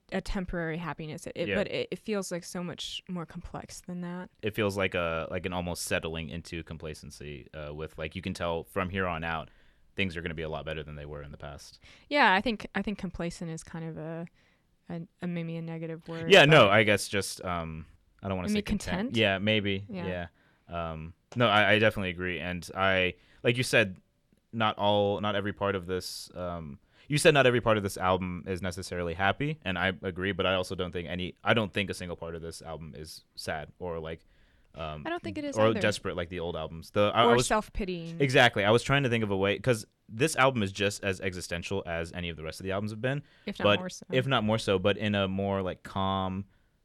a temporary happiness, it, yeah. but it feels like so much more complex than that. It feels like a like an almost settling into complacency uh, with like you can tell from here on out things are going to be a lot better than they were in the past. Yeah, I think I think complacent is kind of a a, a maybe a negative word. Yeah, no, I guess just um, I don't want to I mean, say content. content. Yeah, maybe. Yeah. yeah. Um, no, I, I definitely agree, and I like you said, not all, not every part of this. Um, you said not every part of this album is necessarily happy, and I agree, but I also don't think any, I don't think a single part of this album is sad or like, um, I don't think it is. Or either. desperate like the old albums. The, or I, I self pitying. Exactly. I was trying to think of a way, because this album is just as existential as any of the rest of the albums have been. If not but, more so. If not more so, but in a more like calm,